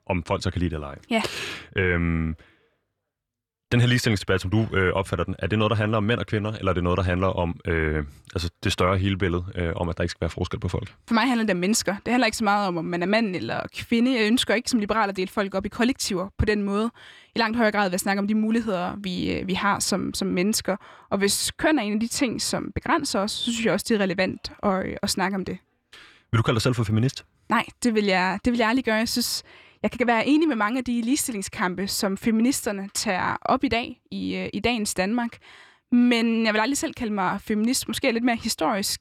og, om folk så kan lide det eller ej. Yeah. Øhm, den her ligestillingsdebat, som du øh, opfatter den, er det noget der handler om mænd og kvinder, eller er det noget der handler om øh, altså det større hele billede øh, om at der ikke skal være forskel på folk? For mig handler det om mennesker. Det handler ikke så meget om om man er mand eller kvinde. Jeg ønsker ikke som liberal at dele folk op i kollektiver på den måde i langt højere grad ved at snakke om de muligheder vi, vi har som, som mennesker. Og hvis køn er en af de ting, som begrænser os, så synes jeg også det er relevant at øh, at snakke om det. Vil du kalde dig selv for feminist? Nej, det vil jeg, det vil jeg ærligt gøre. Jeg synes jeg kan være enig med mange af de ligestillingskampe, som feministerne tager op i dag, i, i dagens Danmark. Men jeg vil aldrig selv kalde mig feminist. Måske lidt mere historisk